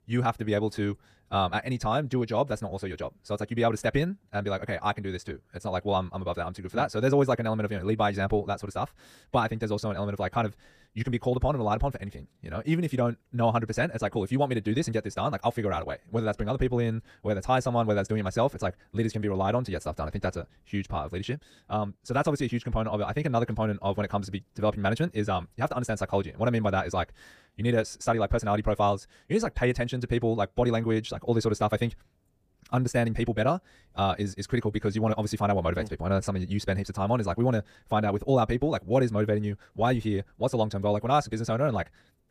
you have to be able to um at any time do a job that's not also your job so it's like you be able to step in and be like okay i can do this too it's not like well i'm i'm above that i'm too good for mm. that so there's always like an element of you know lead by example that sort of stuff but i think there's also an element of like kind of you can be called upon and relied upon for anything you know even if you don't no, 100%. It's like, cool, if you want me to do this and get this done, like I'll figure out a way. Whether that's bring other people in, whether that's hire someone, whether that's doing it myself, it's like leaders can be relied on to get stuff done. I think that's a huge part of leadership. Um, so, that's obviously a huge component of it. I think another component of when it comes to be developing management is um, you have to understand psychology. And what I mean by that is like you need to study like personality profiles. You need to like pay attention to people like body language, like all this sort of stuff. I think- Understanding people better uh, is is critical because you want to obviously find out what motivates mm-hmm. people. I know that's something that you spend heaps of time on. Is like we want to find out with all our people, like what is motivating you? Why are you here? What's the long term goal? Like when I ask a business owner, and like